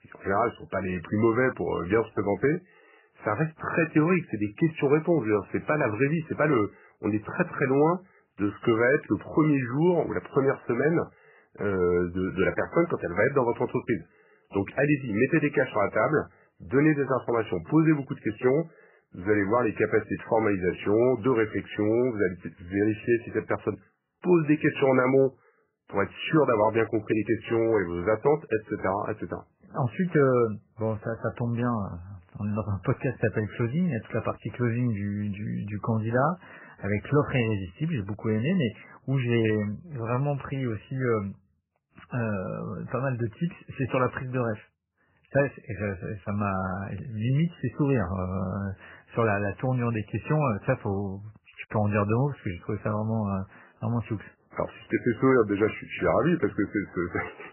en général ne sont pas les plus mauvais pour bien se présenter, ça reste très théorique. C'est des questions-réponses. Je veux dire, c'est pas la vraie vie. C'est pas le. On est très très loin de ce que va être le premier jour ou la première semaine euh, de, de la personne quand elle va être dans votre entreprise. Donc allez-y, mettez des cas sur la table, donnez des informations, posez beaucoup de questions. Vous allez voir les capacités de formalisation, de réflexion, vous allez t- vérifier si cette personne pose des questions en amont pour être sûr d'avoir bien compris les questions et vos attentes, etc. etc. Ensuite, euh, bon, ça, ça tombe bien, on est dans un podcast qui s'appelle Closing, il y a toute la partie closing du, du, du candidat avec l'offre irrésistible, j'ai beaucoup aimé, mais où j'ai vraiment pris aussi euh, euh, pas mal de tips, c'est sur la prise de rêve. Ça, ça m'a limite fait sourire euh, sur la, la tournure des questions. Ça, faut, si tu peux en dire deux mots, parce que j'ai trouvé ça vraiment, euh, vraiment sioux. Alors, si je t'ai fait sourire, déjà, je suis, je suis ravi, parce que c'est ça, ça...